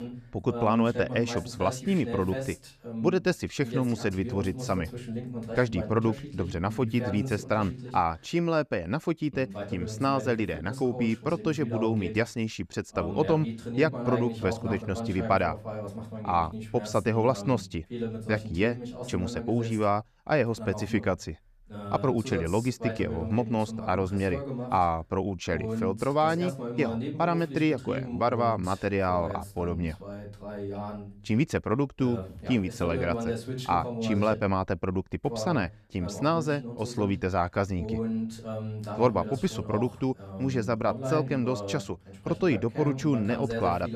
Pokud plánujete e-shop s vlastními produkty, budete si všechno muset vytvořit sami. Každý produkt dobře nafotit z více stran a čím lépe je nafotíte, tím snáze lidé nakoupí, protože budou mít jasnější představu o tom, jak produkt ve skutečnosti vypadá. A popsat jeho vlastnosti, jaký je. Čemu se používá a jeho specifikaci. A pro účely logistiky jeho hmotnost a rozměry. A pro účely filtrování jeho parametry, jako je barva, materiál a podobně. Čím více produktů, tím více legrace. A čím lépe máte produkty popsané, tím snáze oslovíte zákazníky. Tvorba popisu produktů může zabrat celkem dost času, proto ji doporučuji neodkládat,